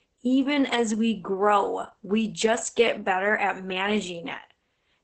even as we grow. We just get better at managing it.